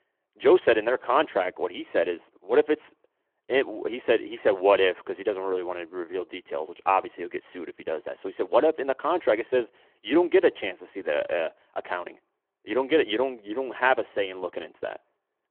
Joe said in their contract what he said is what if it's it, he said he said what if because he doesn't really want to reveal details which obviously he'll get sued if he does that so he said, what if in the contract it says you don't get a chance to see the uh, accounting you don't get it you don't you don't have a say in looking into that